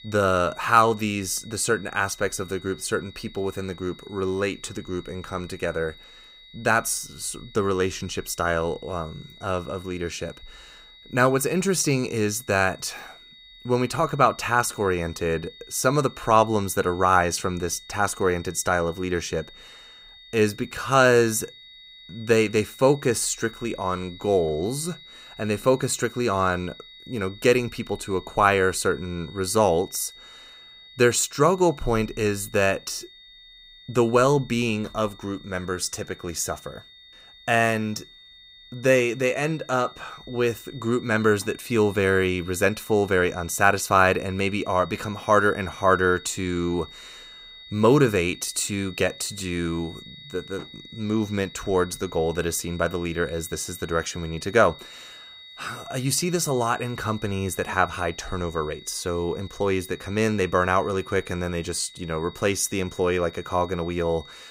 the how these the certain aspects of the group, certain people within the group relate to the group and come together. That's the relationship style um, of of leadership now what's interesting is that when we talk about task oriented, some of the problems that arise from this task oriented style of leadership is because they they focus strictly on goals and they focus strictly on you know getting people to acquire certain results their struggle point is that, the well-being of group members typically suffer and they they end up with group members that feel very resentful, very unsatisfied and maybe are become harder and harder to motivate to get to do the, the movement towards the goal that is seen by the leader as this is the direction we need to go. You see this a lot in companies that have high turnover rates. So employees that come in, they burn out really quick, and then they just you know replace the employee like a cog in a wheel